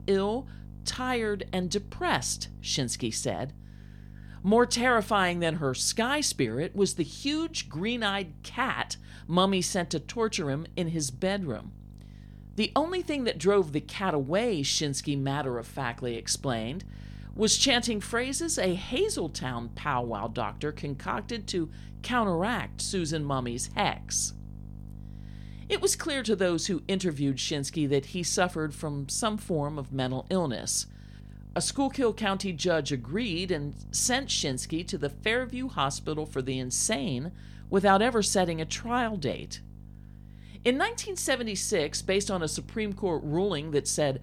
ill, tired, and depressed, Shinsky said. More terrifying than her sky spirit was the huge green eyed cat Mummy sent to torture him in his bedroom. The only thing that drove the cat away, Shinsky matter of factly explained, was chanting phrases a Hazeltown powwow doctor concocted to counteract Susan Mummy's hex. It was clear to those who interviewed Shinsky that he suffered from some form of mental illness. A Schuylkill County judge agreed and sent Shinsky to the Fairview Hospital for the Insane without ever setting a trial date. In 1976, based on a Supreme Court ruling that said